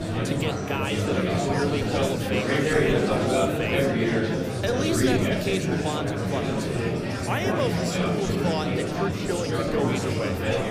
to get guys that are clearly Hall of Famers into the Hall of Fame? At least that's the case with Bonds and Clements. I am of the school of thought that Kurt Schilling could go either way